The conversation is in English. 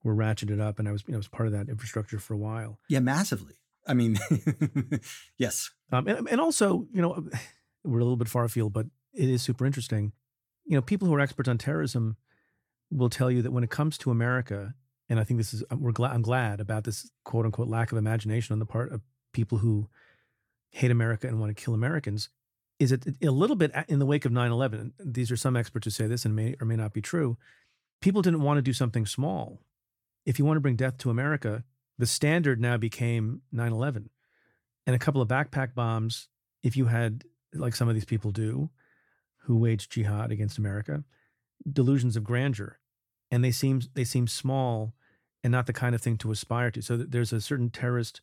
were ratcheted up, and I was, you know, I was part of that infrastructure for a while. Yeah, massively. I mean, yes, um, and, and also, you know, we're a little bit far afield, but it is super interesting. You know, people who are experts on terrorism. Will tell you that when it comes to America, and I think this is, I'm glad, I'm glad about this quote unquote lack of imagination on the part of people who hate America and want to kill Americans, is it a little bit in the wake of 9 11? These are some experts who say this and may or may not be true. People didn't want to do something small. If you want to bring death to America, the standard now became 9 11. And a couple of backpack bombs, if you had, like some of these people do, who wage jihad against America. Delusions of grandeur, and they seem, they seem small and not the kind of thing to aspire to. So, there's a certain terrorist